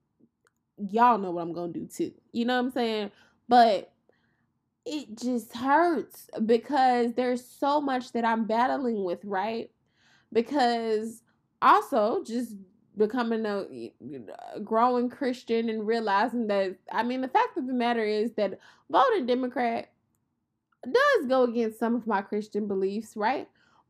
y'all know what i'm gonna do too you know what i'm saying but it just hurts because there's so much that i'm battling with right because also just becoming a you know, growing christian and realizing that i mean the fact of the matter is that voting democrat does go against some of my christian beliefs right